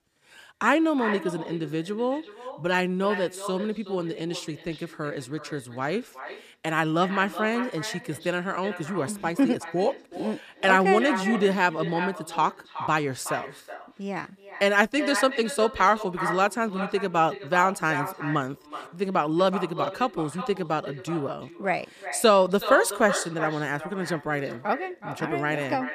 I know Monique is an individual, but I know that so many people in the industry think of her as Richard's wife. And I love my friend, and she can stand on her own because you are spicy as pork. And okay. I wanted you to have a moment to talk by yourself. Yeah. And I think there's something so powerful because a lot of times when you think about Valentine's month, you think about love, you think about couples, you think about a duo. Right. So the first question that I want to ask, we're going to jump right in. Okay. I'm jumping all right, right let's in. Go.